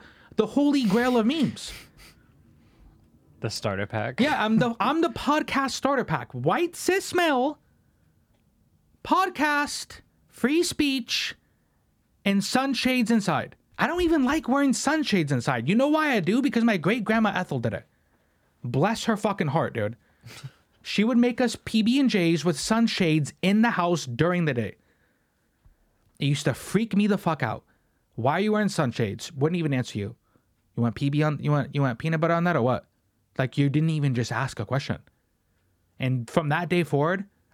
the holy grail of memes. The starter pack? Yeah, I'm the, I'm the podcast starter pack. White cis male, podcast, free speech, and sunshades inside. I don't even like wearing sunshades inside. You know why I do? Because my great grandma Ethel did it. Bless her fucking heart, dude. She would make us PB&Js with sunshades in the house during the day. It used to freak me the fuck out. Why are you wearing sunshades? Wouldn't even answer you. You want PB on, you want, you want peanut butter on that or what? Like you didn't even just ask a question. And from that day forward,